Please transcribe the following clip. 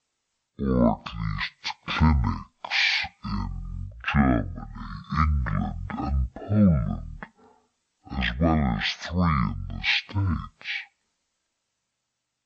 or at least clinics, in Germany, England, and Poland, as well as three in the States.